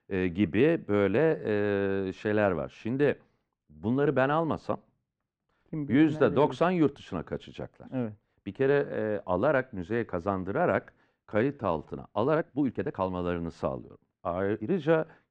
e, gibi böyle e, şeyler var. Şimdi Bunları ben almasam yüzde %90 yurt dışına kaçacaklar. Evet. Bir kere e, alarak, müzeye kazandırarak, kayıt altına alarak bu ülkede kalmalarını sağlıyorum. Ayrıca